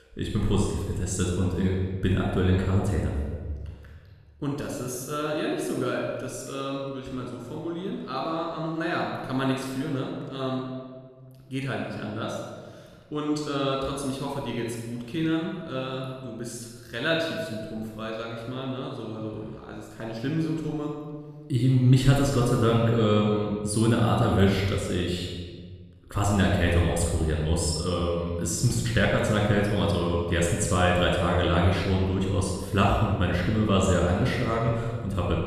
Ich bin positiv getestet und bin aktuell in Quarantäne. Und das ist äh, ja nicht so geil. Das äh, würde ich mal so formulieren. Aber ähm, naja, kann man nichts für ne. Ähm, geht halt nicht anders. Und äh, trotzdem ich hoffe dir geht's gut Kenan. Äh, du bist relativ symptomfrei sage ich mal ne. So also also ja, keine schlimmen Symptome. Ich, mich hat es Gott sei Dank ähm, so eine Art erwischt, dass ich quasi eine Erkältung auskurieren muss. Ähm, es ist ein bisschen stärker als eine Erkältung. Also die ersten zwei, drei Tage lag ich schon durchaus flach und meine Stimme war sehr angeschlagen und habe